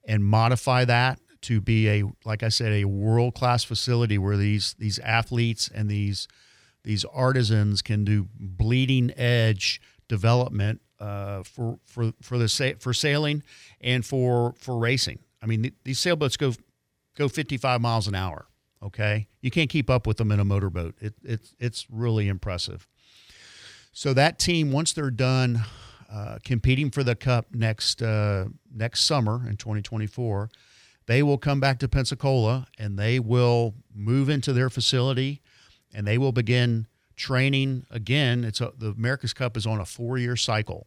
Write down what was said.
and modify that. To be a, like I said, a world class facility where these these athletes and these these artisans can do bleeding edge development uh, for for for the sa- for sailing and for, for racing. I mean, th- these sailboats go go fifty five miles an hour, okay? You can't keep up with them in a motorboat. it's it, It's really impressive. So that team, once they're done uh, competing for the cup next uh, next summer in twenty twenty four, they will come back to Pensacola and they will move into their facility and they will begin training again. It's a, the America's Cup is on a four year cycle.